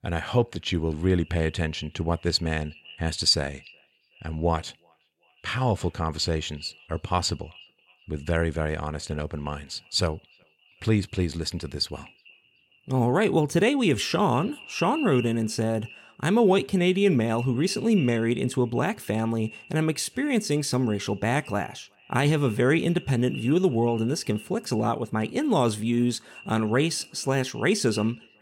And I hope that you will really pay attention to what this man has to say and what powerful conversations are possible with very very honest and open minds so please please listen to this well alright well today we have sean sean wrote in and said i'm a white canadian male who recently married into a black family and i'm experiencing some racial backlash i have a very independent view of the world and this conflicts a lot with my in-laws views on race slash racism